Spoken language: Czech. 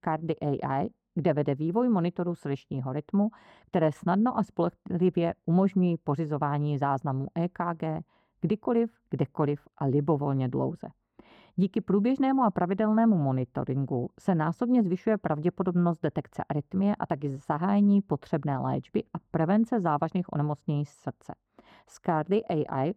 Cardi.ai, kde vede vývoj monitoru srdečního rytmu, které snadno a spolehlivě umožní pořizování záznamů EKG kdykoliv, kdekoliv a libovolně dlouze. Díky průběžnému a pravidelnému monitoringu se násobně zvyšuje pravděpodobnost detekce arytmie a taky zahájení potřebné léčby a prevence závažných onemocnění srdce. Skardy AI